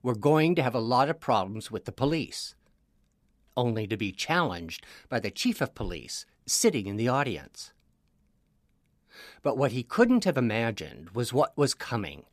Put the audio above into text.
We're going to have a lot of problems with the police, only to be challenged by the chief of police sitting in the audience. But what he couldn't have imagined was what was coming,